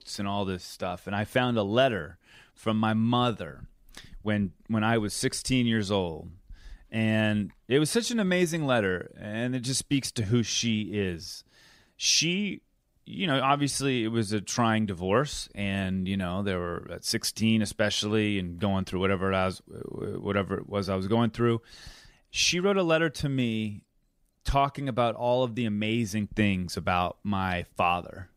and all this stuff. And I found a letter from my mother when when I was 16 years old, and it was such an amazing letter, and it just speaks to who she is. She, you know, obviously it was a trying divorce, and you know they were at 16, especially, and going through whatever it was whatever it was I was going through. She wrote a letter to me talking about all of the amazing things about my father,